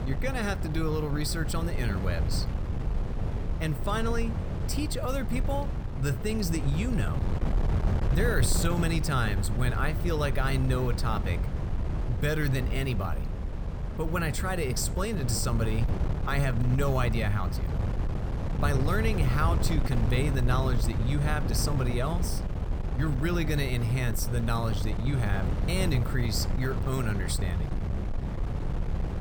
you're going to have to do a little research on the interwebs. And finally, teach other people the things that you know. There are so many times when I feel like I know a topic. Better than anybody. But when I try to explain it to somebody, I have no idea how to. By learning how to convey the knowledge that you have to somebody else, you're really going to enhance the knowledge that you have and increase your own understanding.